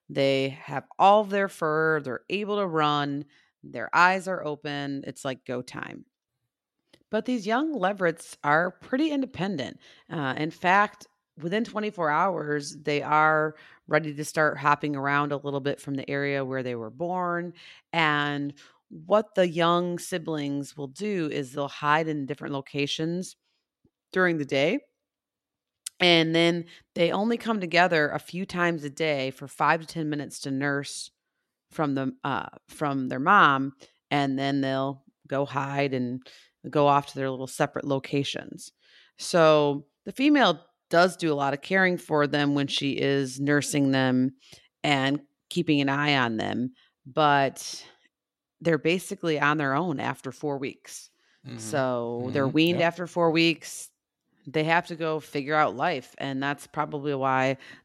they have all their fur, they're able to run, their eyes are open. It's like go time. But these young leverets are pretty independent. Uh, in fact, within twenty four hours, they are ready to start hopping around a little bit from the area where they were born. And what the young siblings will do is they'll hide in different locations during the day, and then they only come together a few times a day for five to ten minutes to nurse from the uh, from their mom, and then they'll go hide and go off to their little separate locations. So, the female does do a lot of caring for them when she is nursing them and keeping an eye on them, but they're basically on their own after 4 weeks. Mm-hmm. So, mm-hmm. they're weaned yep. after 4 weeks. They have to go figure out life and that's probably why